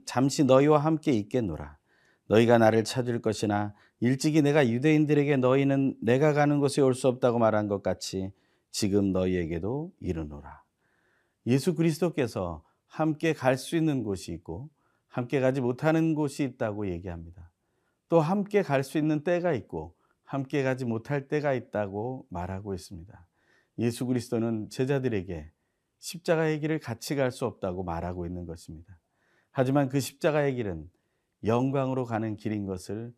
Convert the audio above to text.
잠시 너희와 함께 있겠노라. 너희가 나를 찾을 것이나 일찍이 내가 유대인들에게 너희는 내가 가는 곳에 올수 없다고 말한 것 같이 지금 너희에게도 이르노라. 예수 그리스도께서 함께 갈수 있는 곳이 있고 함께 가지 못하는 곳이 있다고 얘기합니다. 또 함께 갈수 있는 때가 있고 함께 가지 못할 때가 있다고 말하고 있습니다. 예수 그리스도는 제자들에게 십자가의 길을 같이 갈수 없다고 말하고 있는 것입니다. 하지만 그 십자가의 길은 영광으로 가는 길인 것을